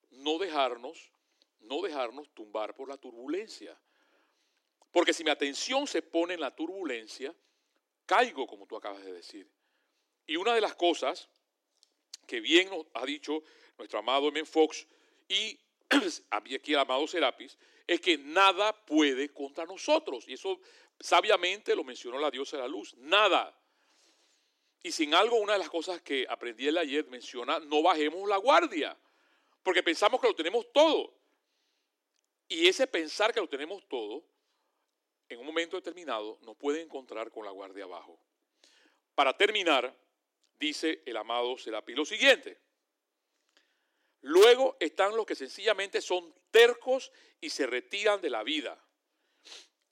no dejarnos. No dejarnos tumbar por la turbulencia, porque si mi atención se pone en la turbulencia, caigo, como tú acabas de decir. Y una de las cosas que bien nos ha dicho nuestro amado Emin Fox y aquí el amado Serapis es que nada puede contra nosotros, y eso sabiamente lo mencionó la diosa de la luz: nada. Y sin algo, una de las cosas que aprendí el ayer menciona: no bajemos la guardia, porque pensamos que lo tenemos todo. Y ese pensar que lo tenemos todo, en un momento determinado, nos puede encontrar con la guardia abajo. Para terminar, dice el amado Serapi lo siguiente, luego están los que sencillamente son tercos y se retiran de la vida.